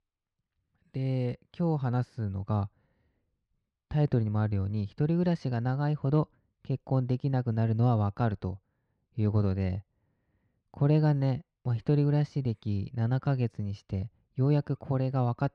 で、今日話すのが、タイトルにもあるように、一人暮らしが長いほど結婚できなくなるのはわかるということで、これがね、まあ、一人暮らしししヶ月にて、てようやくこれが分か